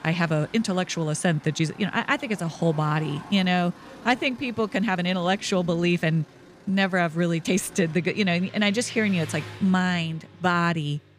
I have an intellectual ascent that Jesus. You know, I, I think it's a whole body. You know, I think people can have an intellectual belief and never have really tasted the good. You know, and, and I just hear in you, it's like mind body.